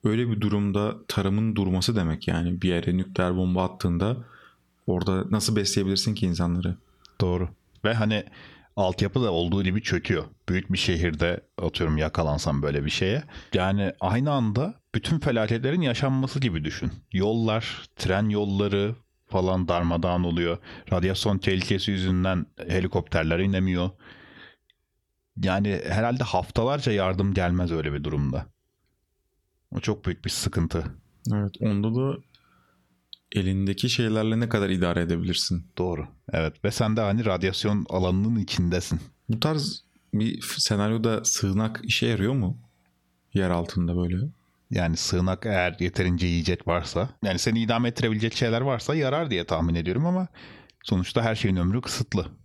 Öyle bir durumda tarımın durması demek yani bir yere nükleer bomba attığında orada nasıl besleyebilirsin ki insanları? Doğru. Ve hani altyapı da olduğu gibi çöküyor. Büyük bir şehirde atıyorum yakalansam böyle bir şeye. Yani aynı anda bütün felaketlerin yaşanması gibi düşün. Yollar, tren yolları falan darmadağın oluyor. Radyasyon tehlikesi yüzünden helikopterler inemiyor. Yani herhalde haftalarca yardım gelmez öyle bir durumda. O çok büyük bir sıkıntı. Evet onda da Elindeki şeylerle ne kadar idare edebilirsin? Doğru. Evet. Ve sen de hani radyasyon alanının içindesin. Bu tarz bir senaryoda sığınak işe yarıyor mu? Yer altında böyle. Yani sığınak eğer yeterince yiyecek varsa. Yani seni idam ettirebilecek şeyler varsa yarar diye tahmin ediyorum ama sonuçta her şeyin ömrü kısıtlı.